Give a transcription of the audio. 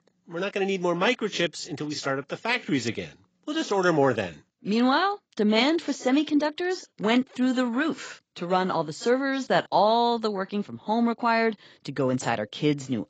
We're not going to need more microchips until we start up the factories again. We'll just order more then. Meanwhile, demand for semiconductors went through the roof to run all the servers that all the working from home required, to go inside our kids' new